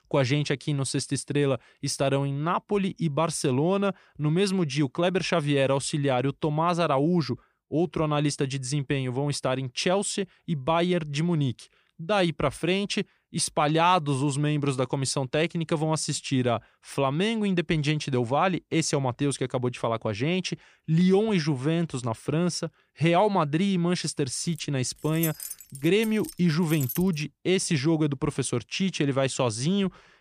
com a gente aqui no Sexta Estrela, estarão em Nápoles e Barcelona. No mesmo dia, o Kleber Xavier, auxiliar e o Tomás Araújo, outro analista de desempenho, vão estar em Chelsea e Bayern de Munique. Daí pra frente espalhados os membros da comissão técnica vão assistir a Flamengo Independiente Del Valle, esse é o Matheus que acabou de falar com a gente, Lyon e Juventus na França, Real Madrid e Manchester City na Espanha Grêmio e Juventude esse jogo é do professor Tite, ele vai sozinho,